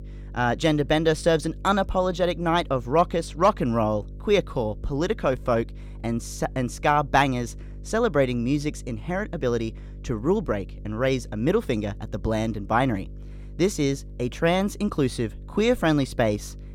Uh, Gender Bender serves an unapologetic night of raucous rock and roll, queercore, politico folk, and, and ska bangers celebrating music's inherent ability to rule break and raise a middle finger at the bland and binary. This is a trans inclusive, queer friendly space.